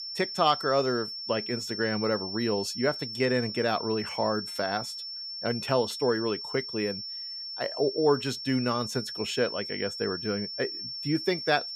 tiktok or other like instagram whatever reels you have to get in and get out really hard fast and tell a story really quickly and I, or just do nonsensical shit, like I guess they were doing. do you think that's